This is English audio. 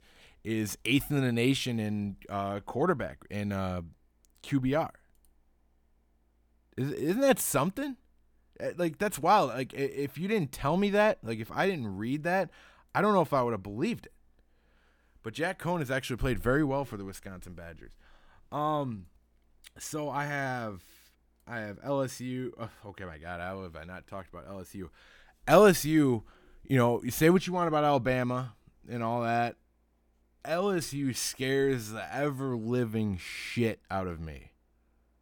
is eighth in the nation in uh, quarterback in uh, QBR. Isn't that something? like that's wild like if you didn't tell me that like if i didn't read that i don't know if i would have believed it but jack cone has actually played very well for the wisconsin badgers um so i have i have lsu oh, okay my god i have i not talked about lsu lsu you know you say what you want about alabama and all that lsu scares the ever living shit out of me